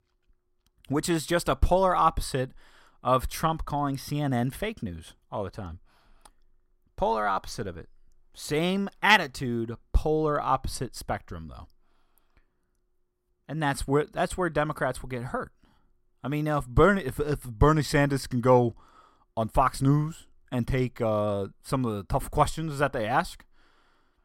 which is just a polar opposite of trump calling cnn fake news all the time polar opposite of it same attitude polar opposite spectrum though and that's where that's where democrats will get hurt i mean now if bernie if if bernie sanders can go on fox news and take uh some of the tough questions that they ask